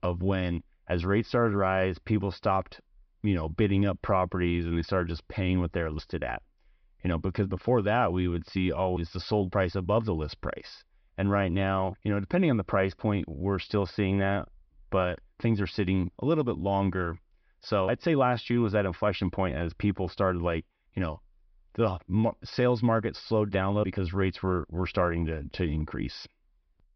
of when as rates started to rise, people stopped, you know, bidding up properties and they started just paying what they're listed at. You know, because before that, we would see always the sold price above the list price. And right now, you know, depending on the price point, we're still seeing that. But things are sitting a little bit longer. So I'd say last June was that inflection point as people started, like, you know, the sales market slowed down a little because rates were, were starting to, to increase.